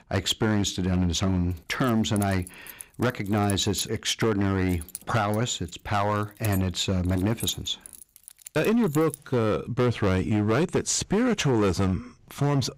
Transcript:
i experienced it in its own terms and i recognized its extraordinary prowess its power and its uh, magnificence in your book uh, birthright you write that spiritualism forms